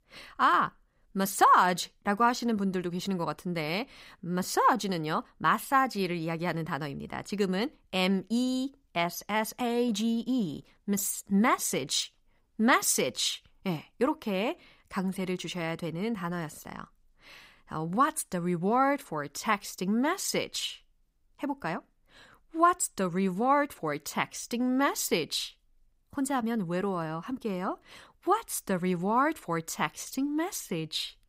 아, massage 라고 하시는 분들도 계시는 것 같은데, massage는요, 마사지를 이야기하는 단어입니다. 지금은 m-e-s-s-a-g-e, message, message. 예, 네, 요렇게 강세를 주셔야 되는 단어였어요. Now, what's the reward for texting message? 해볼까요? What's the reward for texting message? 혼자하면 외로워요. 함께요. 해 What's the reward for texting message?